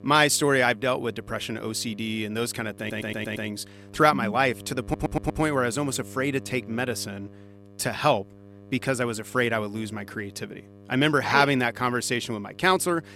my story, I've dealt with depression, OCD, and those kind of things throughout mm-hmm. my life to the point where I was almost afraid to take medicine to help because I was afraid I would lose my creativity. I remember having that conversation with my counselor,